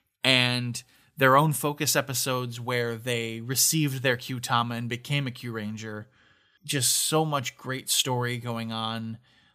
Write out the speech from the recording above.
And their own focus episodes where they received their Q-Tama and became a Q-Ranger. Just so much great story going on.